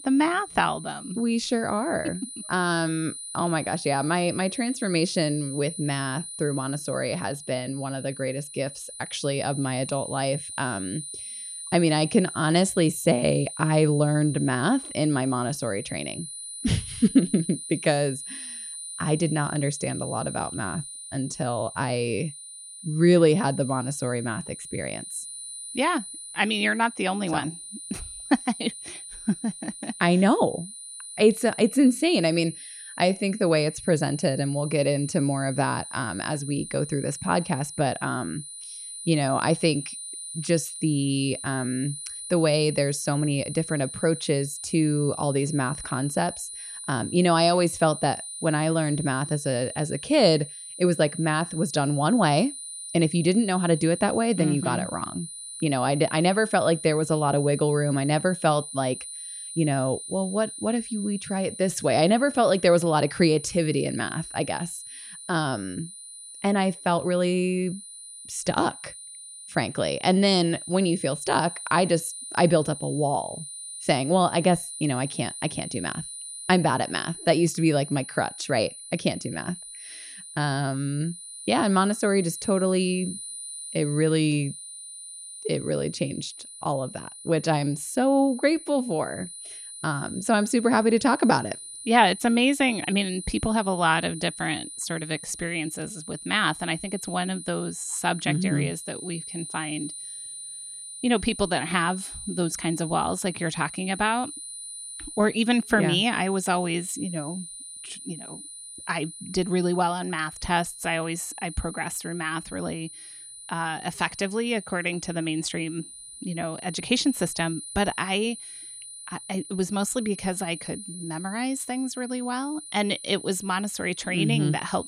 the math album. We sure are. um, oh my gosh, yeah. My my transformation with math through Montessori has been one of the greatest gifts actually of my adult life. Um I mean, I can honestly say I learned math in my Montessori training because I did not understand a lot about math until I really had the Montessori math experience. Yeah. I mean, you're not the only so. one. I know it's uh, it's insane. I mean, I think the way it's presented, and we'll get into more of that um, as we go through this podcast. But um, you know, I think just the um, the way there's so many different approaches to all these math concepts. Um, you know, I always felt that when I learned math as a as a kid, it was like math was done one way, and if you didn't know how to do it that way, then mm-hmm. you got it wrong you know I'd, i never felt like there was a lot of wiggle room i never felt like you know well what what if you, we try it this way i never felt like there was a lot of creativity in math i guess um, and i felt really stuck frankly and then when you feel stuck i just i built up a wall saying well i guess you know i can't i can't do math i'm bad at math that used to be like my crutch right i can't do math um yeah and montessori just totally it really it really changed all of that, which I'm so grateful for. Um, so I'm super happy to talk about it. Yeah, it's amazing. I mean, people have a lot of different sort of experiences with math, and I think it's one of those subject mm-hmm. areas that we can find, you know, people that have those kinds of walls, like you're talking about, or even for yeah. me, I was always, you know, tr- you know, I did really well on math tests. I always I progressed through math really. Uh, effectively, according to the mainstream, you know, education system. But I, I, it was mostly because I could memorize things really well, and it was Montessori training mm-hmm. that